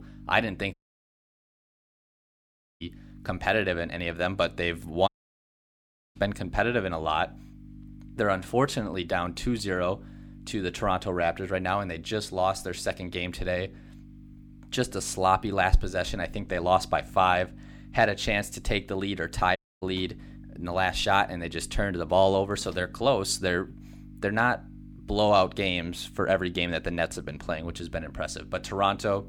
I didn't think competitive in any of them, but they've won been competitive in a lot. They're unfortunately down 2-0 to the Toronto Raptors right now and they just lost their second game today. Just a sloppy last possession. I think they lost by 5. Had a chance to take the lead or tie the lead in the last shot and they just turned the ball over, so they're close. They're they're not blowout games for every game that the Nets have been playing, which has been impressive. But Toronto